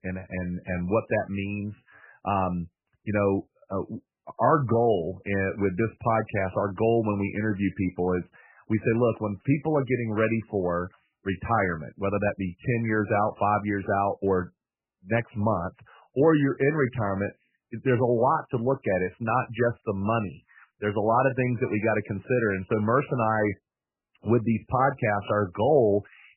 and and and what that means. Um, you know, uh, our goal with this podcast, our goal when we interview people is we say, look, when people are getting ready for, Retirement, whether that be 10 years out, five years out, or next month, or you're in retirement, there's a lot to look at. It's not just the money, there's a lot of things that we got to consider. And so, Merce and I, with these podcasts, our goal